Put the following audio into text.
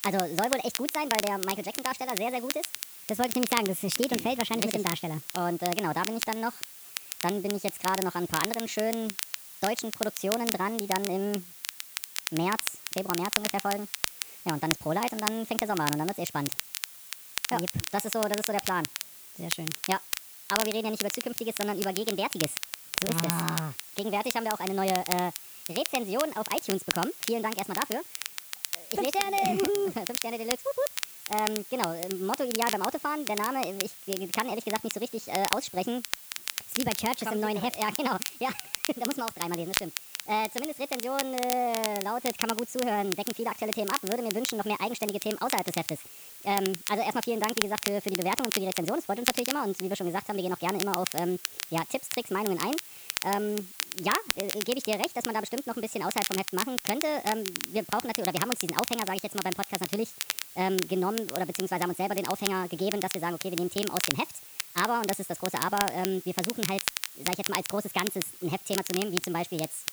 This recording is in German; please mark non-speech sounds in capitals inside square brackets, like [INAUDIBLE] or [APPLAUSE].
Also soll wohl echt gut sein, weil der Michael Jackson-Darsteller sehr, sehr gut ist. Das wollte ich nämlich sagen. Das steht und fällt wahrscheinlich [LAUGHS] mit dem Darsteller. Und äh, genau, da bin ich dann noch. Dann bin ich jetzt gerade noch an ein paar anderen schönen deutschen Produktionen dran, die dann im März, Februar, März ungefähr folgen. Ja, und dann ist ProLight und dann fängt der Sommer an und dann wird es eh spannend. Ja, yep. Das ist so, das ist so der Plan. Sehr schön. Ja, aber wir reden ja nicht über Zukünftiges, sondern über gegenwärtiges. So ist ah. es. Gegenwärtig haben wir auch eine neue äh, Rezension auf iTunes bekommen. Vielen Dank erstmal dafür. Ich Fünf lese- Sterne. Wuhu. [LAUGHS] Fünf Sterne Deluxe. Wup, wup. Ähm, genau. Motto Ideal beim Autofahren. Der Name, ich kann ehrlich gesagt nicht so richtig äh, aussprechen. Ist wie bei Churches Komm, im neuen Heft. Rein. Ja, genau. Ja. Da muss man auch dreimal lesen, das stimmt. Äh, zumindest Rezension äh, lautet, kann man gut zuhören, decken viele aktuelle Themen ab. Würde mir wünschen, noch mehr eigenständige Themen außerhalb des Heftes. Ähm, also erstmal vielen Dank, wie gesagt, für, für die Bewertung und für die Rezension. Es freut uns natürlich immer. Und wie wir schon gesagt haben, wir gehen auch gerne immer auf ähm, ja, Tipps, Tricks, Meinungen ein. Ähm, ja, äh, gebe ich dir recht, dass man da bestimmt noch ein bisschen außerhalb vom Heft machen könnte. Ähm, wir brauchen natürlich, oder wir haben uns diesen Aufhänger, sage ich jetzt mal beim Podcast natürlich ähm, genommen oder beziehungsweise haben uns selber den Aufhänger gegeben, dass wir sagen, okay, wir nehmen Themen aus dem Heft, aber, und das ist das große, aber ähm, wir versuchen halt, sage ich jetzt mal, als großes Ganzes ein Heftthema zu nehmen, wie zum Beispiel jetzt